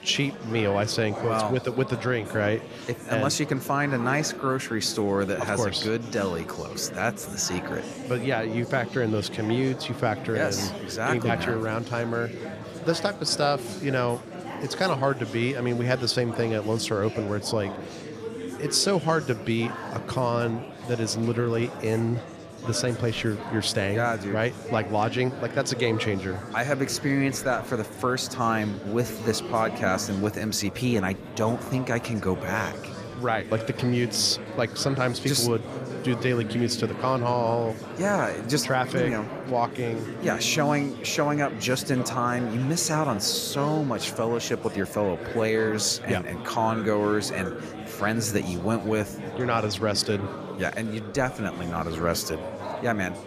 cheap meal, I say in quotes, well, with a, with a drink, right? If, unless and, you can find a nice grocery store that has course. a good deli close. That's the secret. But yeah, you factor in those commutes. You factor yes, in exactly. You factor, your round timer. This type of stuff, you know, it's kind of hard to beat. I mean, we had the same thing at Lone Star Open, where it's like, it's so hard to beat a con that is literally in the same place you're you're staying. Yeah, dude. Right? Like lodging. Like that's a game changer. I have experienced that for the first time with this podcast and with MCP and I don't think I can go back. Right. Like the commutes like sometimes people Just, would do daily commutes to the con hall. Yeah. Just traffic, you know. Walking. Yeah. Showing showing up just in time. You miss out on so much fellowship with your fellow players and, yeah. and con goers and friends that you went with. You're not as rested. Yeah, and you're definitely not as rested. Yeah, man.